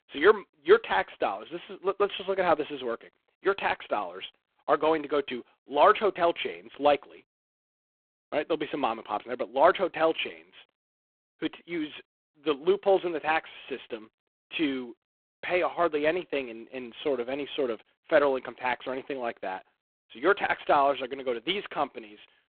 so your your tax dollars this is let's just look at how this is working your tax dollars are going to go to large hotel chains likely right there'll be some mom and pops in there but large hotel chains who t- use the loopholes in the tax system to pay a hardly anything in, in sort of any sort of federal income tax or anything like that so your tax dollars are going to go to these companies